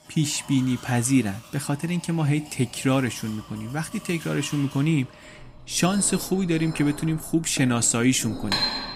پیش بینی پذیرند، به خاطر اینکه ما هی تکرارشون میکنیم وقتی تکرارشون میکنیم شانس خوبی داریم که بتونیم خوب شناساییشون کنیم